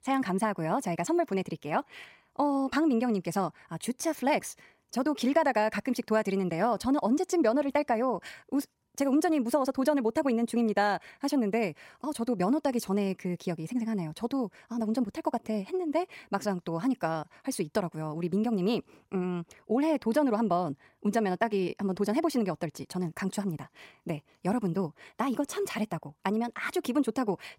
사연 감사하고요. 저희가 선물 보내드릴게요. 어, 방민경님께서, 아, 주차 플렉스. 저도 길 가다가 가끔씩 도와드리는데요. 저는 언제쯤 면허를 딸까요? 우스, 제가 운전이 무서워서 도전을 못하고 있는 중입니다. 하셨는데, 아, 어, 저도 면허 따기 전에 그 기억이 생생하네요. 저도 아, 나 운전 못할것 같아 했는데 막상 또 하니까 할수 있더라고요. 우리 민경 님이 음, 올해 도전으로 한번 운전 면허 따기 한번 도전해 보시는 게 어떨지 저는 강추합니다. 네. 여러분도 나 이거 참 잘했다고 아니면 아주 기분 좋다고